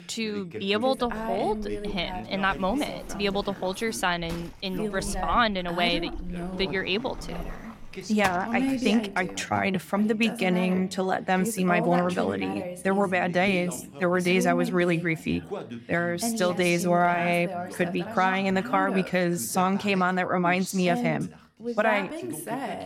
to be able to hold him in that moment, to be able to hold your son and, and respond in a way that, that you're able to? yeah i think i tried from the beginning to let them see my vulnerability there were bad days there were days i was really griefy there are still days where i could be crying in the car because song came on that reminds me of him but i